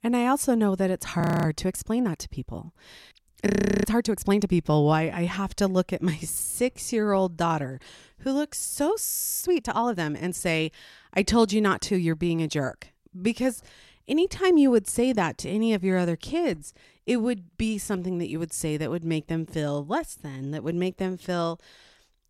And I also know that it's hard to explain that to people. It's hard to explain to people why I have to look at my six year old daughter, who looks so sweet to all of them, and say, I told you not to, you're being a jerk. Because anytime you would say that to any of your other kids, it would be something that you would say that would make them feel less than, that would make them feel